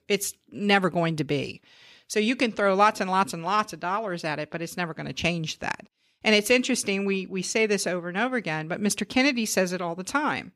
It's never going to be. So you can throw lots and lots and lots of dollars at it, but it's never going to change that. And it's interesting; we we say this over and over again, but Mr. Kennedy says it all the time.